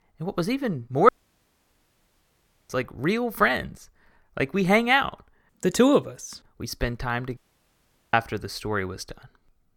And what was even more friends, like real friends. Like we hang out, the two of us. We spend time together after the story was done.